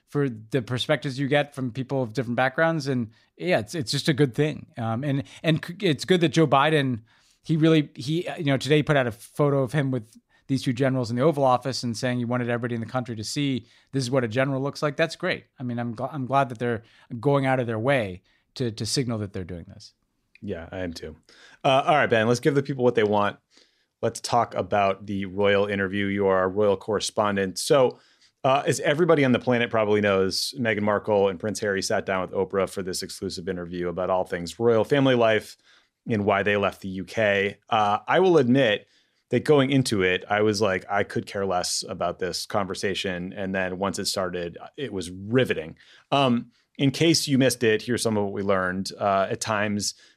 for the perspectives you get from people of different backgrounds, and yeah, it's it's just a good thing. Um, and and it's good that Joe Biden, he really he you know today he put out a photo of him with these two generals in the Oval Office and saying he wanted everybody in the country to see this is what a general looks like. That's great. I mean, I'm gl- I'm glad that they're going out of their way to to signal that they're doing this. Yeah, I am too. Uh, all right, Ben, let's give the people what they want. Let's talk about the royal interview. You are our royal correspondent, so. Uh, as everybody on the planet probably knows, Meghan Markle and Prince Harry sat down with Oprah for this exclusive interview about all things royal family life and why they left the UK. Uh, I will admit that going into it, I was like, I could care less about this conversation. And then once it started, it was riveting. Um, in case you missed it, here's some of what we learned. Uh, at times,